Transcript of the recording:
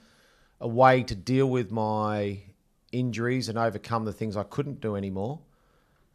a way to deal with my injuries and overcome the things I couldn't do anymore.